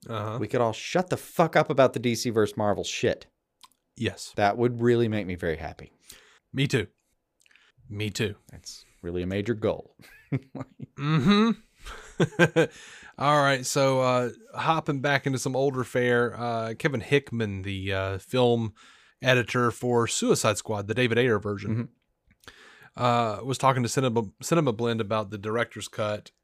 we could all shut the fuck up about the DC versus Marvel shit. Yes. That would really make me very happy. Me too. Me too. That's really a major goal. mm-hmm. All right. So, uh, hopping back into some older fare. Uh, Kevin Hickman, the uh, film editor for Suicide Squad, the David Ayer version, mm-hmm. uh, was talking to Cinema Cinema Blend about the director's cut,